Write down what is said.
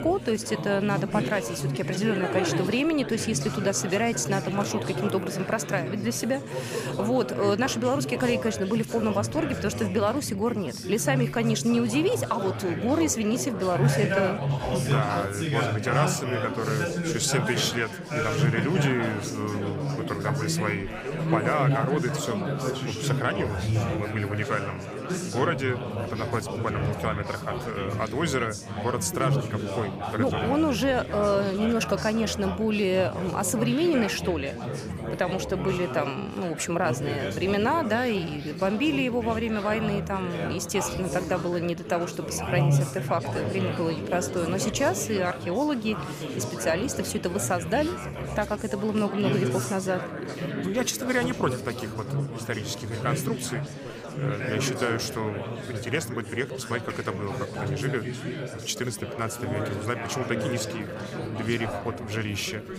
То есть это надо потратить все-таки определенное количество времени. То есть если туда собираетесь, надо маршрут каким-то образом простраивать для себя. Вот. Наши белорусские коллеги, конечно, были в полном восторге, потому что в Беларуси гор нет. Лесами их, конечно, не удивить, а вот горы, извините, в Беларуси это ну, да, да, горными террасами, которые еще 7 тысяч лет, где там жили люди, у которых там были свои поля, огороды, это все сохранилось. Мы были в уникальном городе, который находится буквально в двух километрах от, от озера, город Стражников, Хой. Ну, тоже он был. уже э, немножко, конечно, более осовремененный, что ли? потому что были там, ну, в общем, разные времена, да, и бомбили его во время войны, и там, естественно, тогда было не до того, чтобы сохранить артефакты, время было непростое. Но сейчас и археологи, и специалисты все это воссоздали, так как это было много-много веков назад. Ну, я, честно говоря, не против таких вот исторических реконструкций. Я считаю, что интересно будет приехать, посмотреть, как это было, как вот они жили в 14-15 веке, узнать, почему такие низкие двери, вход в жилище.